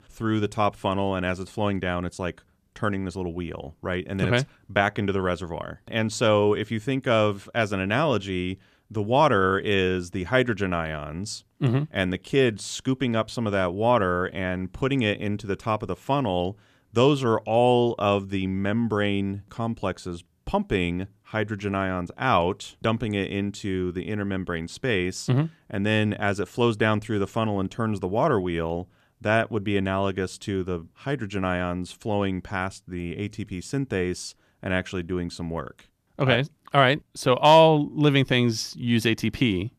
through the top funnel and as it's flowing down it's like turning this little wheel right and then okay. it's back into the reservoir and so if you think of as an analogy the water is the hydrogen ions mm-hmm. and the kids scooping up some of that water and putting it into the top of the funnel those are all of the membrane complexes Pumping hydrogen ions out, dumping it into the inner membrane space, mm-hmm. and then as it flows down through the funnel and turns the water wheel, that would be analogous to the hydrogen ions flowing past the ATP synthase and actually doing some work. Okay. All right. All right. So all living things use ATP.